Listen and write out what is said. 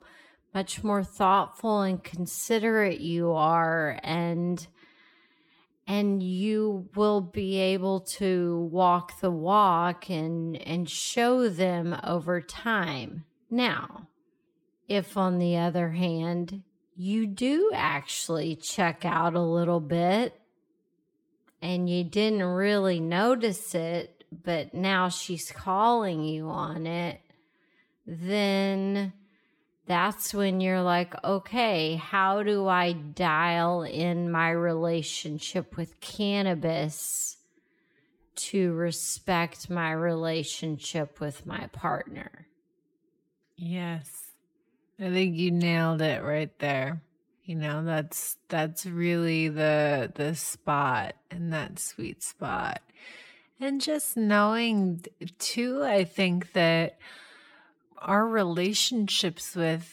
much more thoughtful and considerate you are and and you will be able to walk the walk and and show them over time. Now, if on the other hand, you do actually check out a little bit and you didn't really notice it, but now she's calling you on it, then that's when you're like okay how do i dial in my relationship with cannabis to respect my relationship with my partner yes i think you nailed it right there you know that's that's really the the spot and that sweet spot and just knowing too i think that our relationships